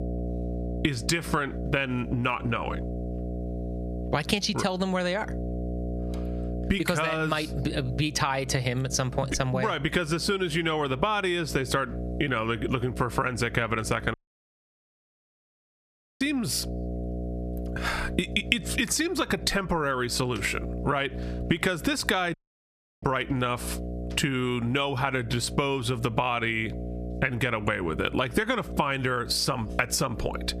is different than not knowing. Why can't she tell them where they are? Because, because that might be tied to him at some point somewhere right because as soon as you know where the body is they start you know like, looking for forensic evidence that kind seems it, it it seems like a temporary solution right because this guy bright enough to know how to dispose of the body and get away with it like they're gonna find her at some at some point